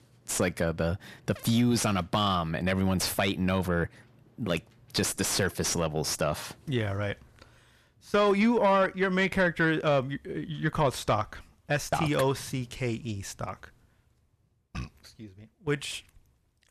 it's like uh the the fuse on a bomb, and everyone's fighting over like just the surface level stuff. Yeah, right. So you are your main character. Um, you're called Stock. S T O C K E Stock. Excuse me. Which,